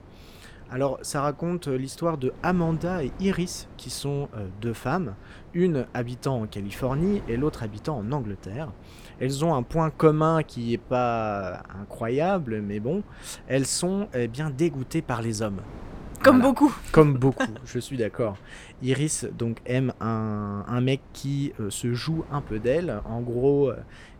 Alors ça raconte l'histoire de Amanda et Iris, qui sont deux femmes, une habitant en Californie et l'autre habitant en Angleterre. Elles ont un point commun qui n'est pas incroyable, mais bon, elles sont eh bien dégoûtées par les hommes. Comme voilà. beaucoup. Comme beaucoup. Je suis d'accord. Iris donc aime un, un mec qui euh, se joue un peu d'elle. En gros,